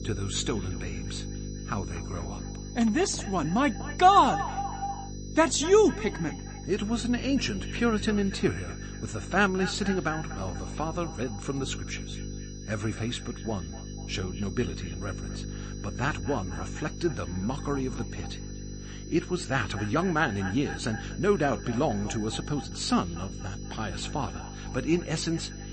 to those stolen babes, how they grow up. And this one, my God! That's you, Pickman! It was an ancient Puritan interior, with the family sitting about while the father read from the Scriptures. Every face but one showed nobility and reverence, but that one reflected the mockery of the pit. It was that of a young man in years, and no doubt belonged to a supposed son of that pious father, but in essence